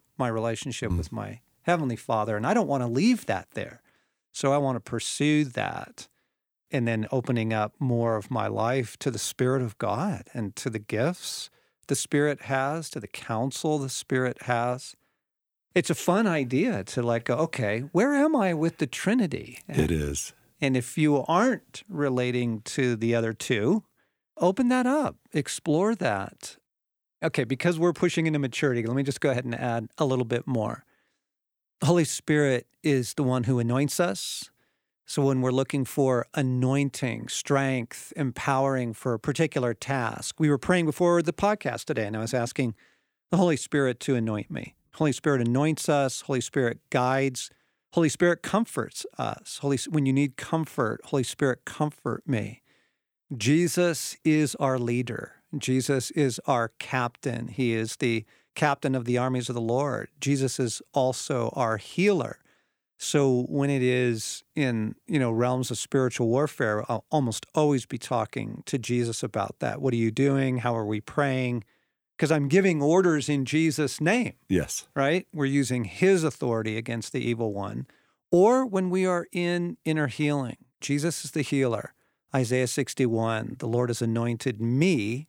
my relationship mm. with my heavenly father and I don't want to leave that there so I want to pursue that and then opening up more of my life to the spirit of god and to the gifts the spirit has to the counsel the spirit has it's a fun idea to like okay where am i with the trinity and, it is and if you aren't relating to the other two open that up explore that okay because we're pushing into maturity let me just go ahead and add a little bit more the holy spirit is the one who anoints us so when we're looking for anointing strength empowering for a particular task we were praying before the podcast today and I was asking the holy spirit to anoint me holy spirit anoints us holy spirit guides holy spirit comforts us holy when you need comfort holy spirit comfort me jesus is our leader jesus is our captain he is the captain of the armies of the lord jesus is also our healer so when it is in you know realms of spiritual warfare i'll almost always be talking to jesus about that what are you doing how are we praying because i'm giving orders in jesus' name yes right we're using his authority against the evil one or when we are in inner healing jesus is the healer Isaiah 61, the Lord has anointed me,